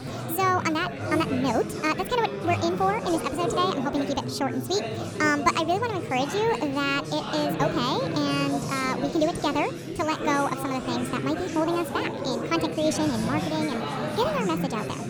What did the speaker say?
So, on that, on that note, uh, that's kind of what we're in for in this episode today. I'm hoping to keep it short and sweet. Um, but I really want to encourage you that it is okay and uh, we can do it together to let go of some of the things that might be holding us back in content creation, in marketing, and getting our message out there.